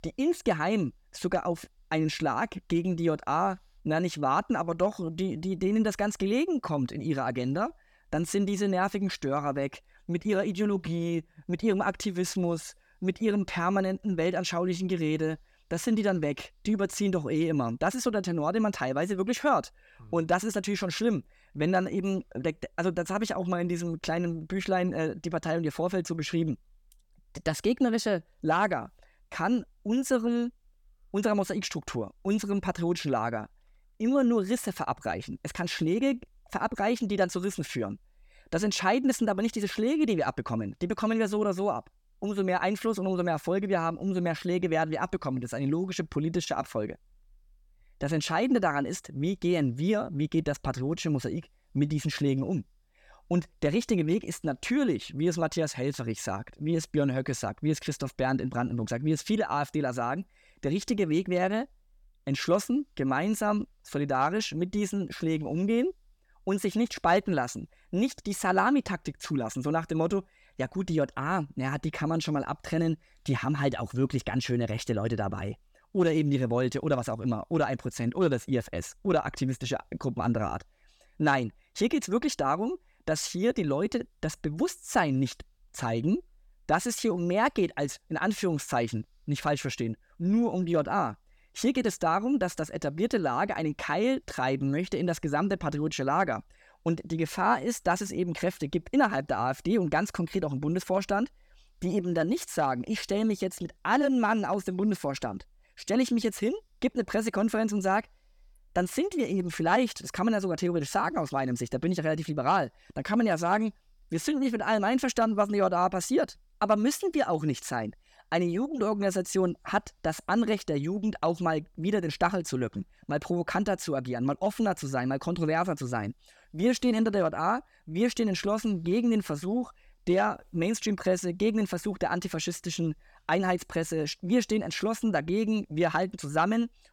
die insgeheim sogar auf einen Schlag gegen die JA na nicht warten, aber doch die, die, denen das ganz gelegen kommt in ihrer Agenda, dann sind diese nervigen Störer weg mit ihrer Ideologie, mit ihrem Aktivismus, mit ihrem permanenten weltanschaulichen Gerede. Das sind die dann weg. Die überziehen doch eh immer. Das ist so der Tenor, den man teilweise wirklich hört. Und das ist natürlich schon schlimm, wenn dann eben also das habe ich auch mal in diesem kleinen Büchlein äh, die Partei und ihr Vorfeld so beschrieben. Das gegnerische Lager kann unseren, unserer Mosaikstruktur, unserem patriotischen Lager immer nur Risse verabreichen. Es kann Schläge verabreichen, die dann zu Rissen führen. Das Entscheidende sind aber nicht diese Schläge, die wir abbekommen. Die bekommen wir so oder so ab. Umso mehr Einfluss und umso mehr Erfolge wir haben, umso mehr Schläge werden wir abbekommen. Das ist eine logische politische Abfolge. Das Entscheidende daran ist, wie gehen wir, wie geht das patriotische Mosaik mit diesen Schlägen um? Und der richtige Weg ist natürlich, wie es Matthias Helferich sagt, wie es Björn Höcke sagt, wie es Christoph Bernd in Brandenburg sagt, wie es viele AfDler sagen, der richtige Weg wäre, entschlossen, gemeinsam, solidarisch mit diesen Schlägen umgehen und sich nicht spalten lassen, nicht die Salamitaktik zulassen, so nach dem Motto, ja gut, die JA, JA, die kann man schon mal abtrennen, die haben halt auch wirklich ganz schöne rechte Leute dabei. Oder eben die Revolte oder was auch immer, oder ein Prozent, oder das IFS, oder aktivistische Gruppen anderer Art. Nein, hier geht es wirklich darum, dass hier die Leute das Bewusstsein nicht zeigen, dass es hier um mehr geht als in Anführungszeichen, nicht falsch verstehen, nur um die JA. Hier geht es darum, dass das etablierte Lager einen Keil treiben möchte in das gesamte patriotische Lager. Und die Gefahr ist, dass es eben Kräfte gibt innerhalb der AfD und ganz konkret auch im Bundesvorstand, die eben dann nichts sagen. Ich stelle mich jetzt mit allen Mannen aus dem Bundesvorstand. Stelle ich mich jetzt hin, gebe eine Pressekonferenz und sage, dann sind wir eben vielleicht. Das kann man ja sogar theoretisch sagen aus meinem Sicht. Da bin ich relativ liberal. Dann kann man ja sagen, wir sind nicht mit allem einverstanden, was in JDA passiert. Aber müssen wir auch nicht sein? Eine Jugendorganisation hat das Anrecht der Jugend, auch mal wieder den Stachel zu lücken, mal provokanter zu agieren, mal offener zu sein, mal kontroverser zu sein. Wir stehen hinter der JA, wir stehen entschlossen gegen den Versuch der Mainstream-Presse, gegen den Versuch der antifaschistischen Einheitspresse. Wir stehen entschlossen dagegen, wir halten zusammen